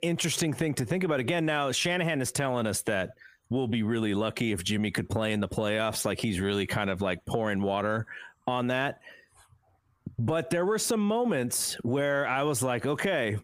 interesting thing to think about again now shanahan is telling us that we'll be really lucky if jimmy could play in the playoffs like he's really kind of like pouring water on that but there were some moments where i was like okay